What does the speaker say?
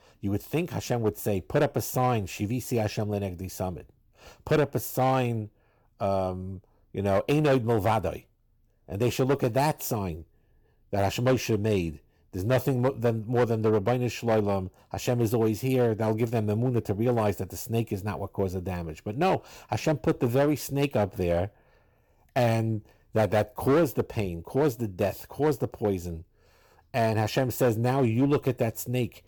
you would think hashem would say put up a sign Hashem summit put up a sign um, you know enoid Milvadi. and they should look at that sign that hashem should have made there's nothing more than the Rabbinic Shalalam. Hashem is always here. That'll give them the munah to realize that the snake is not what caused the damage. But no, Hashem put the very snake up there and that, that caused the pain, caused the death, caused the poison. And Hashem says, now you look at that snake